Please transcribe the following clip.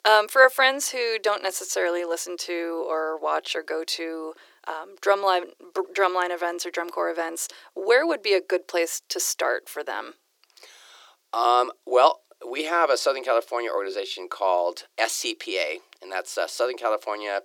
um, for our friends who don't necessarily listen to or watch or go to um, drumline br- drum events or drum core events where would be a good place to start for them um, well, we have a Southern California organization called SCPA, and that's Southern California